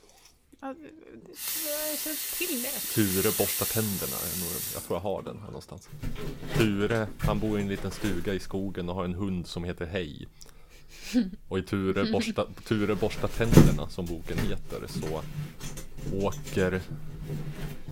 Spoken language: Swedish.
jag har inte till det. Ture borstar tänderna Jag tror jag har den här någonstans. Ture, han bor i en liten stuga i skogen och har en hund som heter Hej. Och i Ture borsta Ture tänderna som boken heter så åker